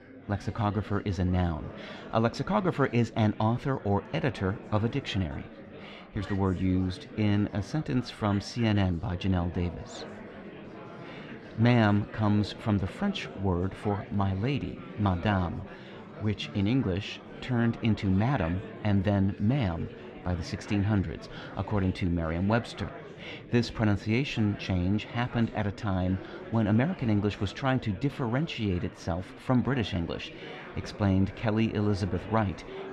Lexicographer is a noun A lexicographer is an author or editor of a dictionary Here's the word used in a sentence from CNN by Janelle Davis ma'am comes from the french word for my lady madame which in english turned into madam and then ma'am by the sixteen hundreds according to merriam-webster this pronunciation change happened at a time when american english was trying to differentiate itself from british english explained kelly elizabeth wright